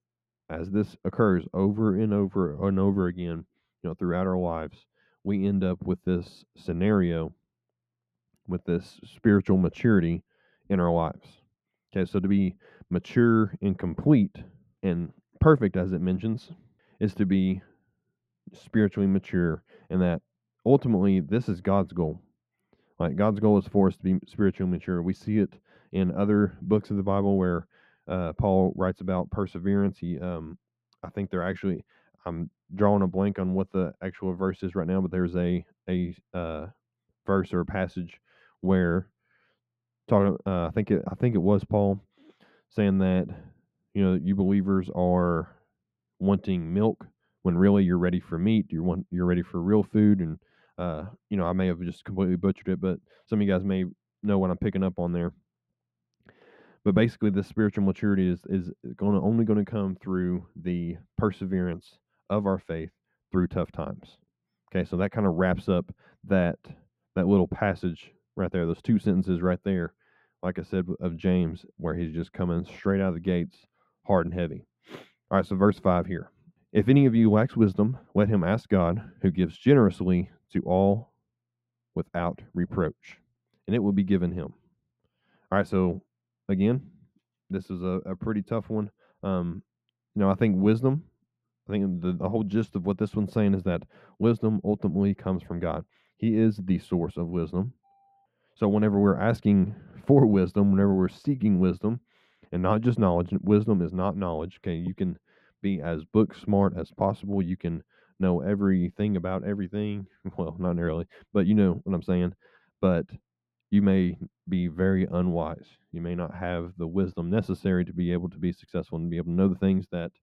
as this occurs over and over and over again, you know, throughout our lives, we end up with this scenario with this spiritual maturity in our lives. Okay, so to be mature and complete and perfect as it mentions is to be spiritually mature and that ultimately this is God's goal. Like God's goal is for us to be spiritually mature. We see it in other books of the Bible where uh Paul writes about perseverance. He um I think they're actually I'm drawing a blank on what the actual verse is right now, but there's a a uh verse or a passage where talking uh, I think it I think it was Paul saying that, you know, that you believers are wanting milk when really you're ready for meat, you're one, you're ready for real food. And, uh, you know, I may have just completely butchered it, but some of you guys may know what I'm picking up on there, but basically the spiritual maturity is, is going to only going to come through the perseverance of our faith through tough times. Okay. So that kind of wraps up that, that little passage right there, those two sentences right there, like I said, of James, where he's just coming straight out of the gates hard and heavy. All right. So verse five here, if any of you lacks wisdom, let him ask God, who gives generously to all without reproach, and it will be given him. All right, so again, this is a, a pretty tough one. Um, you know, I think wisdom, I think the, the whole gist of what this one's saying is that wisdom ultimately comes from God. He is the source of wisdom. So whenever we're asking for wisdom, whenever we're seeking wisdom, and not just knowledge, wisdom is not knowledge, okay, you can. Be as book smart as possible. You can know everything about everything. Well, not nearly, but you know what I'm saying. But you may be very unwise. You may not have the wisdom necessary to be able to be successful and be able to know the things that